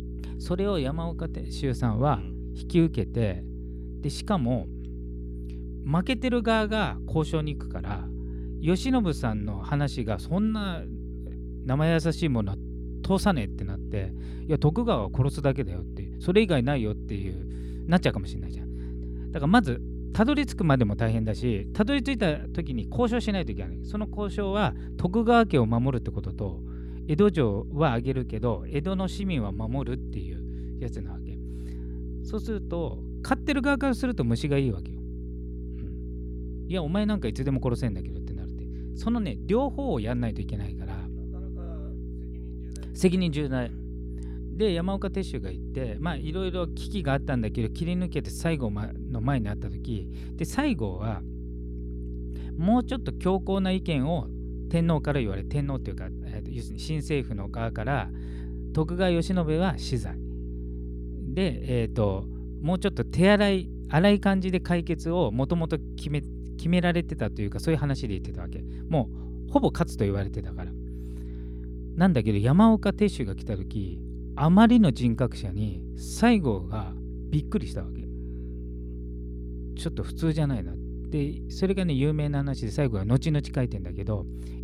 それを山岡衆さんは引き受けてでしかも負けてる側が交渉に行くから由伸さんの話がそんな名前優しいものは通さねえってなって、いや、徳川は殺すだけだよって、それ以外ないよっていうなっちゃうかもしれないじゃん。だからまず、たどり着くまでも大変だし、たどり着いたときに交渉しないといけない。その交渉は、徳川家を守るってことと、江戸城はあげるけど、江戸の市民は守るっていうやつなわけ。そうすると、勝ってる側からすると虫がいいわけよ。いや、お前なんかいつでも殺せんだけどってなるって、そのね、両方をやらないといけないから。責任重大で山岡哲宗が行っていろいろ危機があったんだけど切り抜けて最後の前にあった時最後はもうちょっと強硬な意見を天皇から言われ天皇というか、えー、と新政府の側から徳川慶喜は死罪で、えー、ともうちょっと手洗い洗い感じで解決をもともと決められてたというかそういう話で言ってたわけもうほぼ勝つと言われてたから。なんだけど山岡亭主が来た時あまりの人格者に西郷がびっくりしたわけ。ちょっと普通じゃないな。でそれがね有名な話で最後は後々書いてんだけど